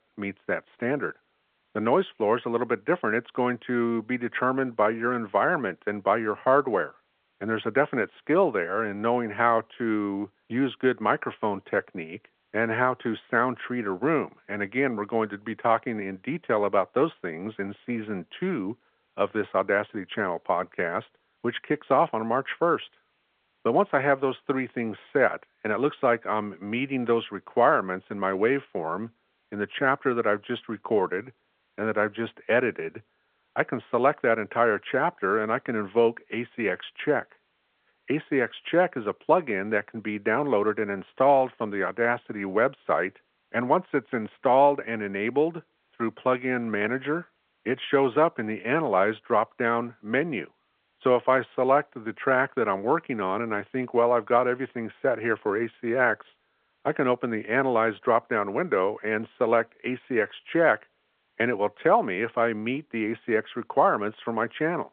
meets that standard. The noise floor is a little bit different. It's going to be determined by your environment and by your hardware. And there's a definite skill there in knowing how to use good microphone technique and how to sound treat a room. And again, we're going to be talking in detail about those things in season two of this Audacity Channel podcast, which kicks off on March 1st. But once I have those three things set, and it looks like I'm meeting those requirements in my waveform in the chapter that I've just recorded, And that I've just edited, I can select that entire chapter and I can invoke ACX Check. ACX Check is a plugin that can be downloaded and installed from the Audacity website. And once it's installed and enabled through Plugin Manager, it shows up in the Analyze drop down menu. So if I select the track that I'm working on and I think, well, I've got everything set here for ACX, I can open the Analyze drop down window and select ACX Check. And it will tell me if I meet the ACX requirements for my channel.